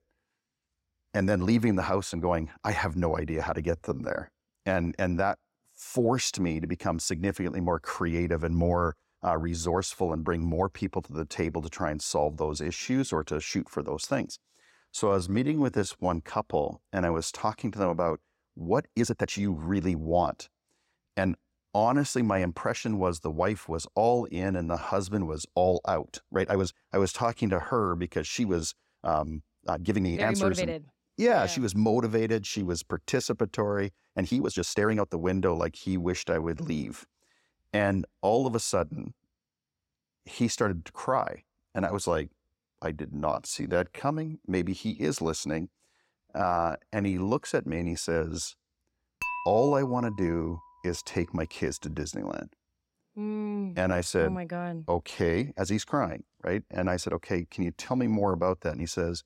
and then leaving the house and going, I have no idea how to get them there, and and that forced me to become significantly more creative and more uh, resourceful and bring more people to the table to try and solve those issues or to shoot for those things. So I was meeting with this one couple, and I was talking to them about what is it that you really want, and. Honestly, my impression was the wife was all in and the husband was all out. Right? I was I was talking to her because she was um, uh, giving me Very answers. And, yeah, yeah, she was motivated. She was participatory, and he was just staring out the window like he wished I would leave. And all of a sudden, he started to cry, and I was like, I did not see that coming. Maybe he is listening, uh, and he looks at me and he says, "All I want to do." Is take my kids to Disneyland. Mm. And I said, Oh my God. Okay. As he's crying, right? And I said, Okay, can you tell me more about that? And he says,